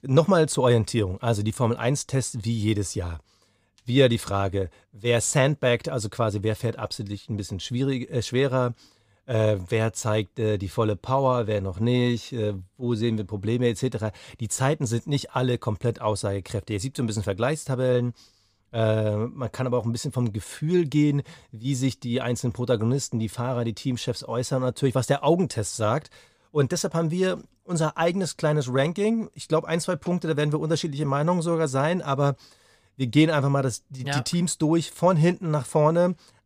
nochmal zur Orientierung. Also die Formel-1-Tests wie jedes Jahr. Wir die Frage, wer sandbaggt, also quasi wer fährt absichtlich ein bisschen äh, schwerer, äh, wer zeigt äh, die volle Power, wer noch nicht, äh, wo sehen wir Probleme, etc. Die Zeiten sind nicht alle komplett aussagekräftig. Es gibt so ein bisschen Vergleichstabellen. Äh, man kann aber auch ein bisschen vom Gefühl gehen, wie sich die einzelnen Protagonisten, die Fahrer, die Teamchefs äußern, natürlich was der Augentest sagt. Und deshalb haben wir unser eigenes kleines Ranking. Ich glaube ein, zwei Punkte, da werden wir unterschiedliche Meinungen sogar sein, aber wir gehen einfach mal das, die, ja. die Teams durch, von hinten nach vorne,